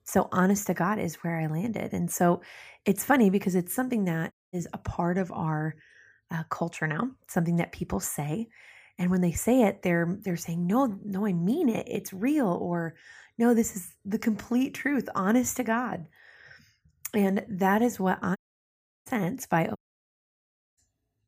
so honest to God is where I landed. And so it's funny because it's something that is a part of our uh, culture now, it's something that people say, and when they say it, they're they're saying no, no, I mean it; it's real, or no, this is the complete truth, honest to God, and that is what sense by opening